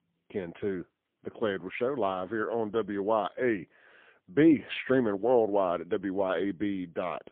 Again, to the Claire Edward Show live here on WYAB, streaming worldwide at dot